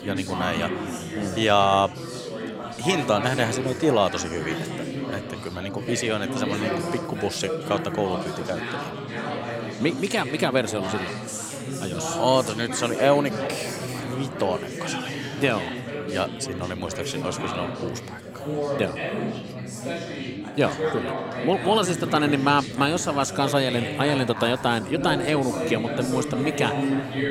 ja niin kuin näin, ja, hmm. ja hintaan nähdäänhän siinä tilaa tosi hyvin. Että, että kyllä mä niin kuin visioin, että semmoinen niin pikkubussi kautta koulukyyti käyttö, niin... Mi- mikä, mikä, versio oli silloin ajossa? Oota, nyt, se oli Eunik... se oli. Joo. Ja siinä oli muistaakseni, olisiko siinä ollut kuusi paikkaa. Joo. Joo, kyllä. M- mulla siis tota, niin mä, mä jossain vaiheessa kanssa ajelin, ajelin tota jotain, jotain eunukkia, mutta en muista mikä,